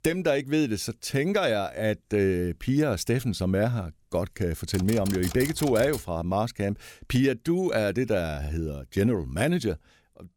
dem, der ikke ved det, så tænker jeg, at øh, Pia og Steffen, som er her, godt kan fortælle mere om det. Og I begge to er jo fra Mask Camp. Pia, du er det, der hedder General Manager. Og,